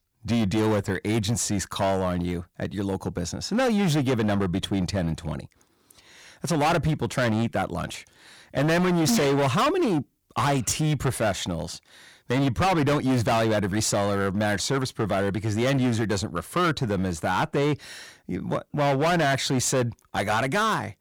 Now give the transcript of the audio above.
do you deal with or agencies call on you at your local business? And they'll usually give a number between 10 and 20. That's a lot of people trying to eat that lunch. And then when you yeah. say, well, how many it professionals, and you probably don't use value added reseller or managed service provider because the end user doesn't refer to them as that. They, well, one actually said, I got a guy.